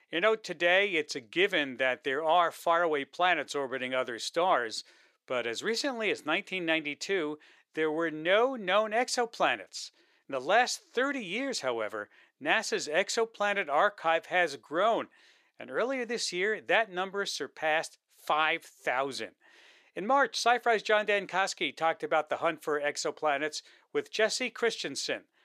You know, today it's a given that there are faraway planets orbiting other stars, but as recently as 1992, there were no known exoplanets. In the last 30 years, however, NASA's exoplanet archive has grown, and earlier this year, that number surpassed 5,000. In March, SciFrise John Dankowski talked about the hunt for exoplanets with Jessie Christensen.